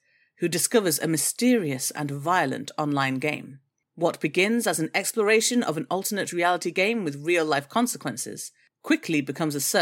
who discovers a mysterious and violent online game. What begins as an exploration of an alternate reality game with real life consequences. Quickly becomes a